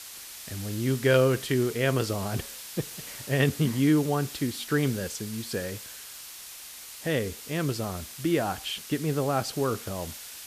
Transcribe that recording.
And when you go to Amazon and you want to stream this, and you say, "Hey, Amazon, biatch, get me the last horror film,"